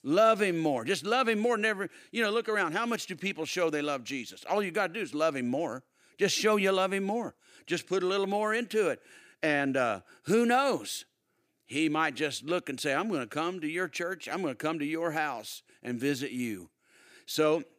love him more. Just love him more. Never, you know, look around. How much do people show they love Jesus? All you gotta do is love him more. Just show you love him more, just put a little more into it. And uh, who knows? He might just look and say, I'm gonna come to your church. I'm gonna come to your house and visit you. So